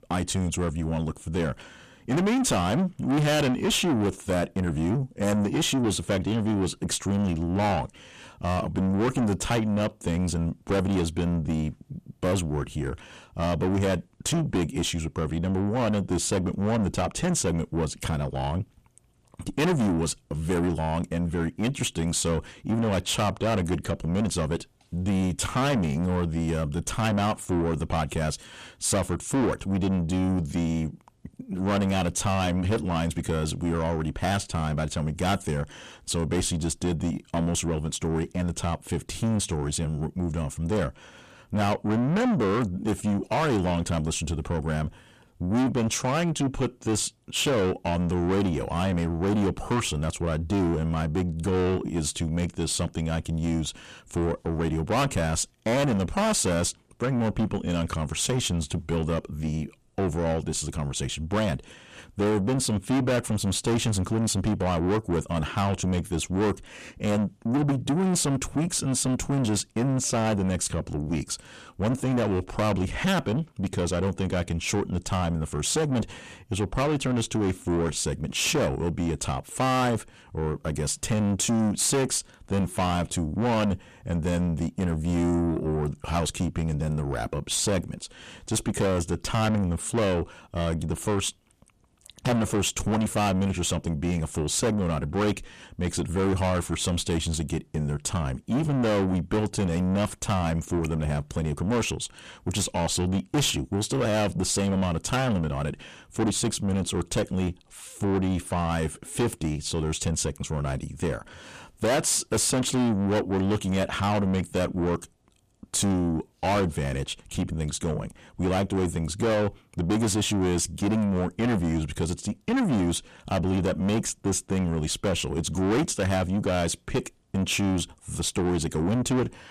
iTunes. Wherever you want to look for there. In the meantime, we had an issue with that interview, and the issue was the fact the interview was extremely long. Uh, I've been working to tighten up things, and brevity has been the buzzword here. Uh, but we had two big issues with brevity. Number one, the segment one, the top ten segment was kind of long the interview was very long and very interesting so even though i chopped out a good couple minutes of it the timing or the uh, the timeout for the podcast suffered for it we didn't do the running out of time hitlines because we are already past time by the time we got there so we basically just did the almost relevant story and the top 15 stories and moved on from there now remember if you are a long time listener to the program We've been trying to put this show on the radio. I am a radio person. That's what I do. And my big goal is to make this something I can use for a radio broadcast and in the process, bring more people in on conversations to build up the overall This is a Conversation brand. There have been some feedback from some stations, including some people I work with, on how to make this work. And we'll be doing some tweaks and some twinges inside the next couple of weeks. One thing that will probably happen, because I don't think I can shorten the time in the first segment, is we'll probably turn this to a four segment show. It'll be a top five, or I guess 10 to six, then five to one, and then the interview or housekeeping, and then the wrap up segments. Just because the timing and the flow, uh, the first Having the first twenty-five minutes or something being a full segment without a break makes it very hard for some stations to get in their time, even though we built in enough time for them to have plenty of commercials, which is also the issue. We'll still have the same amount of time limit on it, 46 minutes or technically 4550. So there's 10 seconds for an ID there. That's essentially what we're looking at, how to make that work. To our advantage, keeping things going. We like the way things go. The biggest issue is getting more interviews because it's the interviews, I believe, that makes this thing really special. It's great to have you guys pick and choose the stories that go into it.